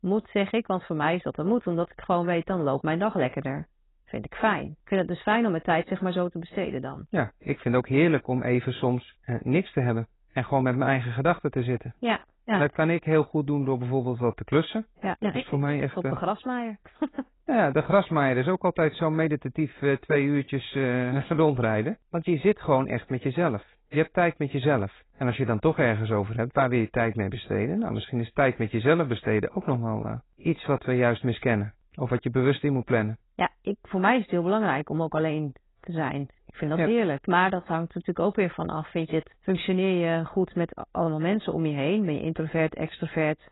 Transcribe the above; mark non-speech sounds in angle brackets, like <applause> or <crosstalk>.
Moed zeg ik, want voor mij is dat een moed, omdat ik gewoon weet dan loopt mijn dag lekkerder. Vind ik fijn. Ik vind het dus fijn om mijn tijd zeg maar zo te besteden dan? Ja, ik vind het ook heerlijk om even soms eh, niks te hebben en gewoon met mijn eigen gedachten te zitten. Ja, ja. En dat kan ik heel goed doen door bijvoorbeeld wat te klussen. Ja, dat ja, is voor ik mij echt. op de euh... grasmaaier. <laughs> Nou ja, de grasmaaier is ook altijd zo'n meditatief uh, twee uurtjes uh, ja. rondrijden. Want je zit gewoon echt met jezelf. Je hebt tijd met jezelf. En als je dan toch ergens over hebt waar wil je tijd mee besteden? Nou, misschien is tijd met jezelf besteden ook nog wel uh, iets wat we juist miskennen, of wat je bewust in moet plannen. Ja, ik, voor mij is het heel belangrijk om ook alleen te zijn. Ik vind dat heerlijk. Ja. Maar dat hangt natuurlijk ook weer van af. Vind je het, functioneer je goed met allemaal mensen om je heen? Ben je introvert, extrovert?